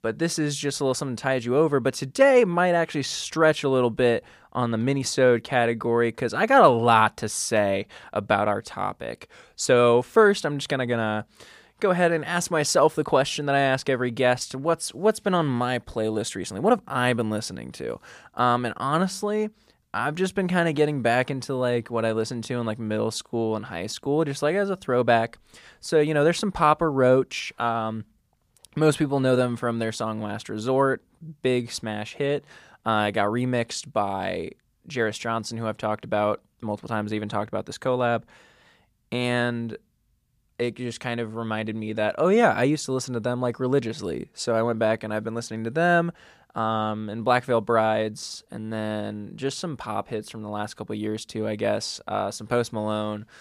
but this is just a little something to tide you over but today might actually stretch a little bit on the mini sewed category because i got a lot to say about our topic so first i'm just going to go ahead and ask myself the question that i ask every guest what's what's been on my playlist recently what have i been listening to um, and honestly i've just been kind of getting back into like what i listened to in like middle school and high school just like as a throwback so you know there's some papa roach um, most people know them from their song "Last Resort," big smash hit. Uh, I got remixed by Jarris Johnson, who I've talked about multiple times. I even talked about this collab, and it just kind of reminded me that oh yeah, I used to listen to them like religiously. So I went back, and I've been listening to them, um, and Black Veil Brides, and then just some pop hits from the last couple years too. I guess uh, some Post Malone,